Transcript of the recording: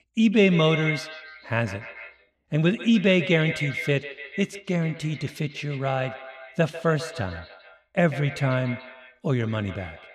eBay Motors has it. And with eBay Guaranteed Fit. It's guaranteed to fit your ride the first time, every time, or your money back.